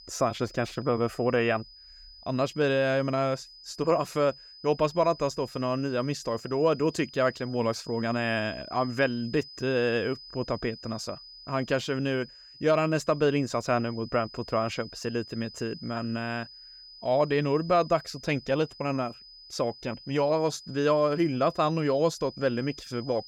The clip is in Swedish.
Sanchez kanske behöver få det igen. Annars blir det, jag menar, för, jag hoppas bara att han står för några nya misstag, för då, då tycker jag verkligen målagsfrågan är, är väldigt uh, upp på tapeten. Alltså. Han kanske nu gör en stabil insats här nu mot Brentford tror jag, han köper sig lite mer tid. Men uh, ja, det är nog bara dags att tänka lite på den här saken. Jag har, vi har hyllat han och jag har stått väldigt mycket för